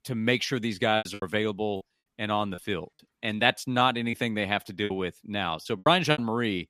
to make sure these guys are available and on the field. And that's not anything they have to deal with now. So Brian Jean-Marie